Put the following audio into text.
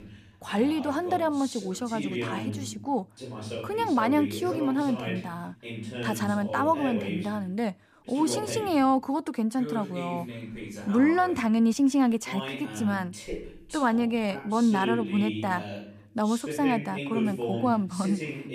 관리도 한 달에 한 번씩 오셔가지고 다 해주시고, 그냥 마냥 키우기만 하면 된다. 다 자라면 따먹으면 된다 하는데, 오, 싱싱해요. 그것도 괜찮더라고요. 물론, 당연히 싱싱하게 잘 크겠지만, 또 만약에 먼 나라로 보냈다, 너무 속상하다, 그러면 고거한번